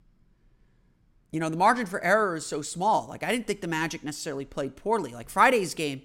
you know the margin for error is so small like i didn't think the magic necessarily played poorly like friday's game